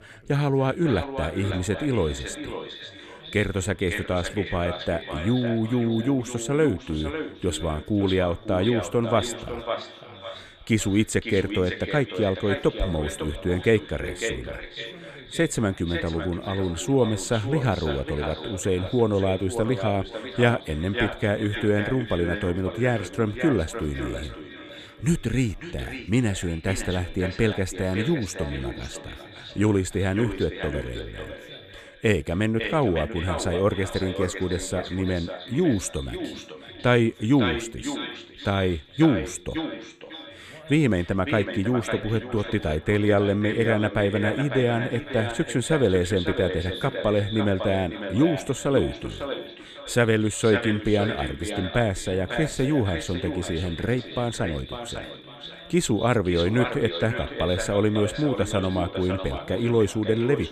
ja haluaa yllättää ihmiset iloisesti. Kertosäkeistö taas lupaa, että juu juu juustossa löytyy, jos vaan kuulia ottaa juuston vastaan. Kisu itse kertoi, että kaikki alkoi Topmost-yhtyeen keikkareissuilla. 70-luvun alun Suomessa liharuot olivat usein huonolaatuista lihaa ja ennen pitkää yhtyeen rumpalina toiminut Järström kyllästyi niihin. Nyt riittää, minä syön tästä lähtien pelkästään juustomunakasta, julisti hän yhtyöt eikä mennyt kauaa, kun hän sai orkesterin keskuudessa nimen Juustomäki, tai Juustis, tai Juusto. Viimein tämä kaikki juustopuhe tuotti taiteilijallemme eräänä päivänä idean, että syksyn säveleeseen pitää tehdä kappale nimeltään Juustossa löytyy. Sävellys soikin pian artistin päässä ja Krisse Juhansson teki siihen reippaan sanoituksen. Kisu arvioi nyt, että kappaleessa oli myös muuta sanomaa kuin pelkkä iloisuuden